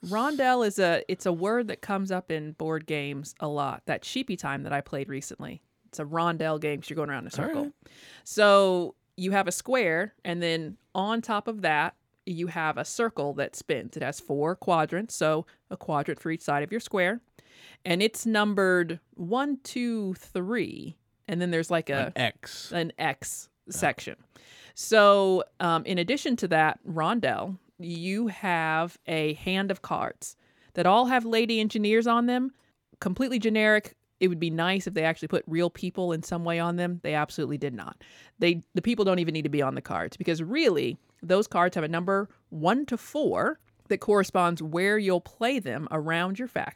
Rondel is a it's a word that comes up in board games a lot. That sheepy time that I played recently. It's a Rondell game because so you're going around in a circle. Right. So you have a square, and then on top of that, you have a circle that spins. It has four quadrants. So a quadrant for each side of your square. And it's numbered one, two, three. And then there's like an a X. An X yeah. section. So um, in addition to that, Rondell, you have a hand of cards that all have lady engineers on them, completely generic. It would be nice if they actually put real people in some way on them. They absolutely did not. They the people don't even need to be on the cards because really those cards have a number one to four that corresponds where you'll play them around your